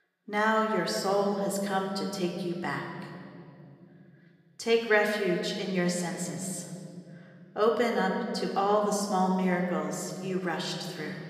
Now your soul has come to take you back. Take refuge in your senses. Open up to all the small miracles you rushed through.